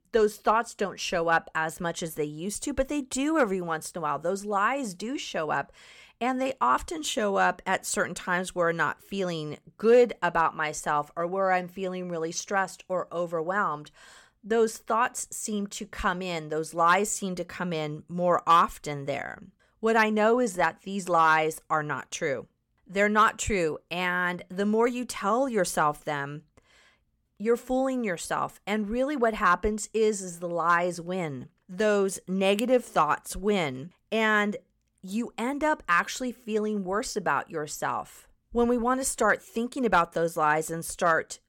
those thoughts don't show up as much as they used to but they do every once in a while those lies do show up and they often show up at certain times where i'm not feeling good about myself or where i'm feeling really stressed or overwhelmed those thoughts seem to come in those lies seem to come in more often there what i know is that these lies are not true they're not true and the more you tell yourself them you're fooling yourself and really what happens is, is the lies win those negative thoughts win and you end up actually feeling worse about yourself. When we want to start thinking about those lies and start